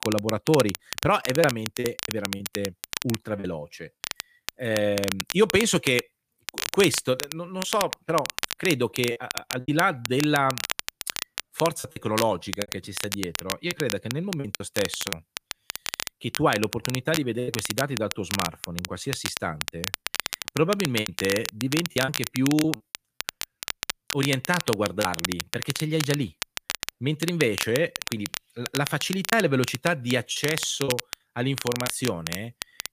però è veramente ultra ultraveloce. Eh, io penso che questo, non, non so, però credo che a, a, al di là della forza tecnologica che ci sta dietro, io credo che nel momento stesso che tu hai l'opportunità di vedere questi dati dal tuo smartphone in qualsiasi istante probabilmente diventi anche più orientato a guardarli, perché ce li hai già lì. Mentre invece, quindi, la facilità e la velocità di accesso all'informazione,